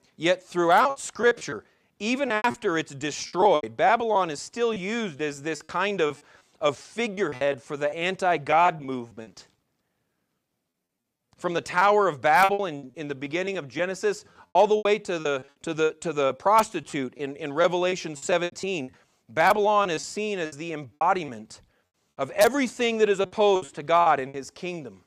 Yet, throughout Scripture, even after it's destroyed, Babylon is still used as this kind of, of figurehead for the anti God movement. From the Tower of Babel in, in the beginning of Genesis all the way to the, to the, to the prostitute in, in Revelation 17, Babylon is seen as the embodiment of everything that is opposed to God and his kingdom